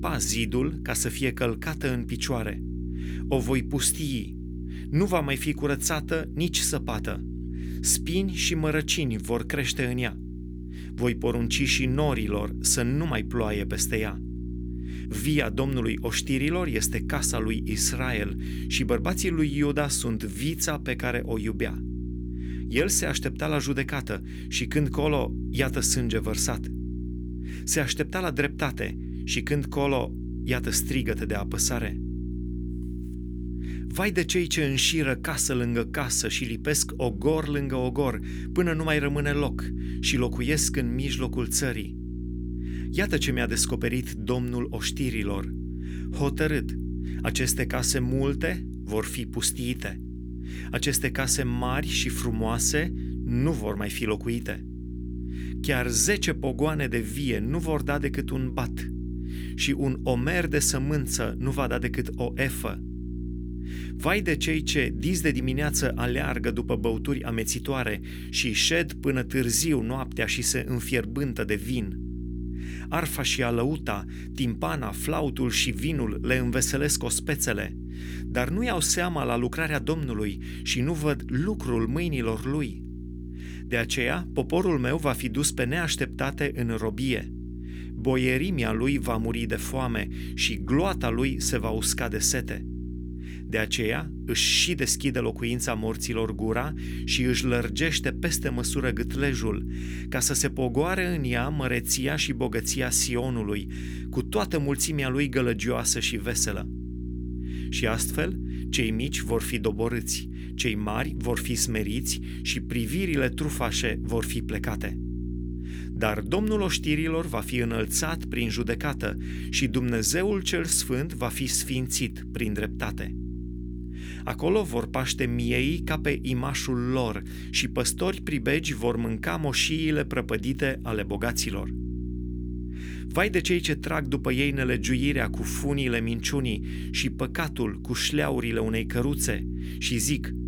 zidul ca să fie călcată în picioare. O voi pustii. Nu va mai fi curățată nici săpată. Spini și mărăcini vor crește în ea. Voi porunci și norilor să nu mai ploaie peste ea. Via Domnului oștirilor este casa lui Israel și bărbații lui Iuda sunt vița pe care o iubea. El se aștepta la judecată și când colo, iată sânge vărsat. Se aștepta la dreptate și când colo, iată strigăte de apăsare. Vai de cei ce înșiră casă lângă casă și lipesc ogor lângă ogor, până nu mai rămâne loc și locuiesc în mijlocul țării. Iată ce mi-a descoperit domnul oștirilor. Hotărât, aceste case multe vor fi pustiite. Aceste case mari și frumoase nu vor mai fi locuite. Chiar zece pogoane de vie nu vor da decât un bat și un omer de sămânță nu va da decât o efă. Vai de cei ce, diz de dimineață, aleargă după băuturi amețitoare și șed până târziu noaptea și se înfierbântă de vin. Arfa și alăuta, timpana, flautul și vinul le înveselesc spețele dar nu iau seama la lucrarea Domnului și nu văd lucrul mâinilor lui. De aceea, poporul meu va fi dus pe neașteptate în robie. Boierimia lui va muri de foame și gloata lui se va usca de sete. De aceea, își și deschide locuința morților gura și își lărgește peste măsură gâtlejul, ca să se pogoare în ea măreția și bogăția Sionului, cu toată mulțimea lui gălăgioasă și veselă și astfel cei mici vor fi doborâți, cei mari vor fi smeriți și privirile trufașe vor fi plecate. Dar Domnul oștirilor va fi înălțat prin judecată și Dumnezeul cel Sfânt va fi sfințit prin dreptate. Acolo vor paște miei ca pe imașul lor și păstori pribegi vor mânca moșiile prăpădite ale bogaților. Vai de cei ce trag după ei nelegiuirea cu funile minciunii și păcatul cu șleaurile unei căruțe și zic